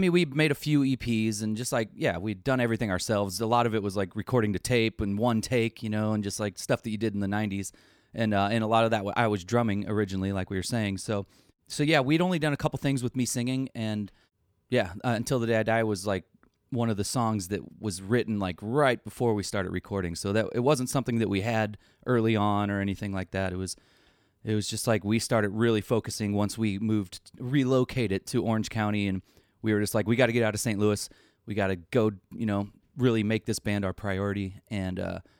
mean, we made a few EPs and just like, yeah, we'd done everything ourselves. A lot of it was like recording to tape and one take, you know, and just like stuff that you did in the '90s. And uh and a lot of that, I was drumming originally, like we were saying. So, so yeah, we'd only done a couple things with me singing, and yeah, uh, until the day I die was like. One of the songs that was written like right before we started recording, so that it wasn't something that we had early on or anything like that. It was, it was just like we started really focusing once we moved relocated to Orange County, and we were just like, we got to get out of St. Louis, we got to go, you know, really make this band our priority, and uh,